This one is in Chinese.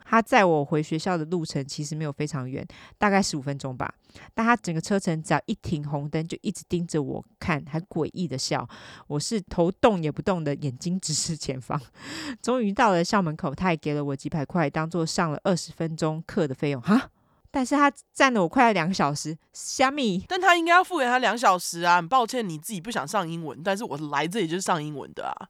他载我回学校的路程其实没有非常远，大概十五分钟吧。但他整个车程只要一停红灯就一直盯着我看，还诡异的笑。我是头动也不动的，眼睛直视前方。终于到了校门口，他也给了我几百块当做上了二十分钟课的费用哈。但是他占了我快要两个小时，虾米？但他应该要付给他两小时啊！抱歉，你自己不想上英文，但是我来这里就是上英文的